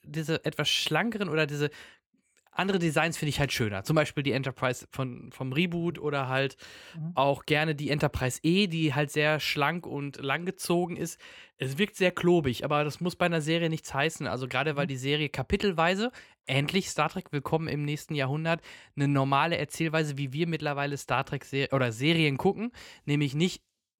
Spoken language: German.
diese etwas schlankeren oder diese. Andere Designs finde ich halt schöner. Zum Beispiel die Enterprise von, vom Reboot oder halt mhm. auch gerne die Enterprise E, die halt sehr schlank und langgezogen ist. Es wirkt sehr klobig, aber das muss bei einer Serie nichts heißen. Also gerade weil die Serie kapitelweise endlich Star Trek willkommen im nächsten Jahrhundert. Eine normale Erzählweise, wie wir mittlerweile Star Trek Seri- oder Serien gucken. Nämlich nicht